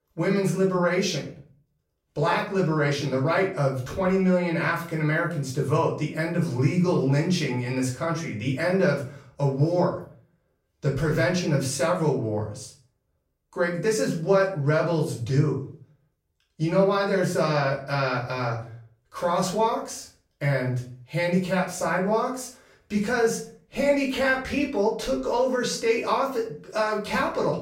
Women's liberation, black liberation, the right of twenty million African Americans to vote, the end of legal lynching in this country, the end of a war, the prevention of several wars—great. This is what rebels do. You know why there's uh, uh, uh, crosswalks and handicapped sidewalks? Because. Handicapped people took over state off uh,